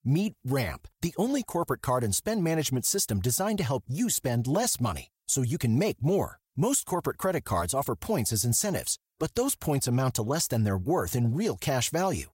Meet RAMP, the only corporate card and spend management system designed to help you spend less money so you can make more. Most corporate credit cards offer points as incentives, but those points amount to less than they're worth in real cash value.